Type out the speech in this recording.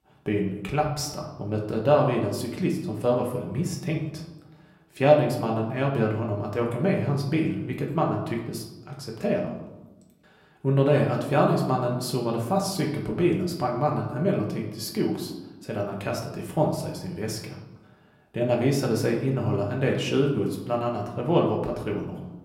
byn Klappsta och mötte därvid en cyklist som föreföll misstänkt. Fjärdingsmannen erbjöd honom att åka med i hans bil, vilket mannen tycktes acceptera. Under det att fjärdingsmannen sorade fast cykeln på bilen sprang mannen emellertid till skogs sedan han kastat ifrån sig sin väska. Denna visade sig innehålla en del tjuvgods, bland annat revolverpatroner.